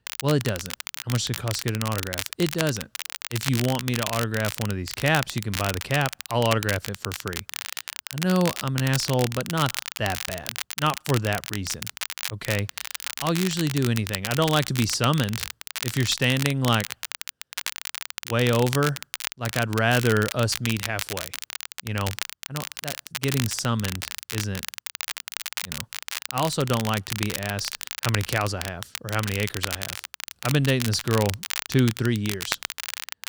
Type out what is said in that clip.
Well, it doesn't. How much does it cost to get an autograph it doesn't if you want me to autograph one of these caps you can buy the cap i'll autograph it for free i know i'm an asshole but not that bad not for that reason okay i'll usually do anything i don't like to be summoned if you're standing like way over like i'd rather us meet halfway you know i don't that getting summoned isn't you know i also don't like to be asked how many cows i have or how many acres i have I've been dating this girl two, three years.